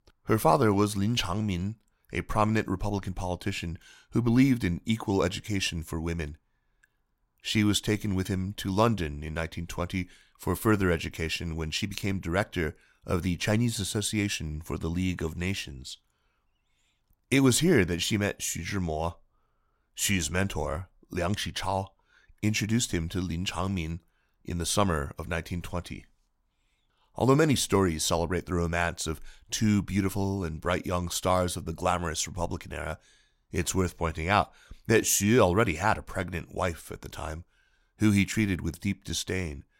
Her father was Lin Changmin, a prominent Republican politician who believed in equal education for women. She was taken with him to London in nineteen twenty for further education when she became director of the Chinese Association for the League of Nations. It was here that she met Xu Zhimo, Xu's mentor, Liang Xichao, introduced him to Lin Changmin in the summer of 1920. Although many stories celebrate the romance of two beautiful and bright young stars of the glamorous Republican era, it's worth pointing out that Shi already had a pregnant wife at the time, who he treated with deep disdain